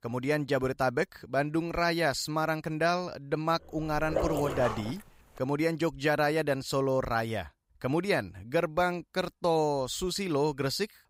kemudian Jabodetabek, Bandung Raya, Semarang Kendal, Demak Ungaran Purwodadi, kemudian Jogja Raya, dan Solo Raya. Kemudian Gerbang Kerto Susilo Gresik,